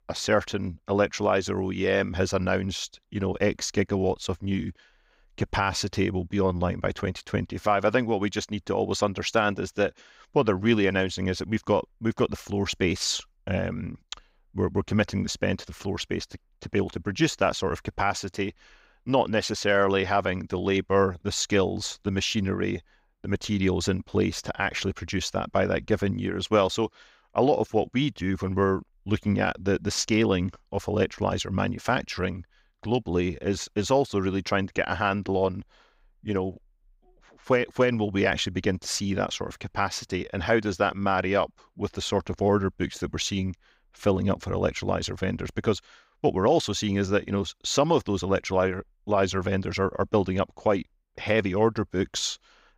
a certain electrolyzer OEM has announced you know X gigawatts of new capacity will be online by 2025. I think what we just need to always understand is that what they're really announcing is that we've got we've got the floor space. Um, we're we're committing the spend to the floor space to to be able to produce that sort of capacity, not necessarily having the labor, the skills, the machinery materials in place to actually produce that by that given year as well. So a lot of what we do when we're looking at the the scaling of electrolyzer manufacturing globally is is also really trying to get a handle on you know wh- when will we actually begin to see that sort of capacity and how does that marry up with the sort of order books that we're seeing filling up for electrolyzer vendors because what we're also seeing is that you know some of those electrolyzer vendors are are building up quite heavy order books